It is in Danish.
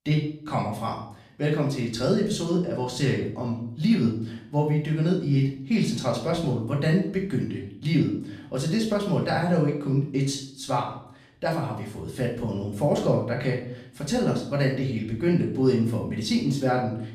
det kommer fra. Velkommen til tredje episode af vores serie om livet, hvor vi dykker ned i et helt centralt spørgsmål: Hvordan begyndte livet? Og til det spørgsmål, der er der jo ikke kun et svar. Derfor har vi fået fat på nogle forskere, der kan fortælle os, hvordan det hele begyndte, både inden for medicinens verden,